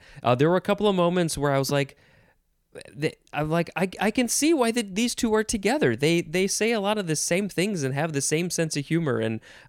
uh, there were a couple of moments where I was like, i like, I I can see why the, these two are together. They they say a lot of the same things and have the same sense of humor. And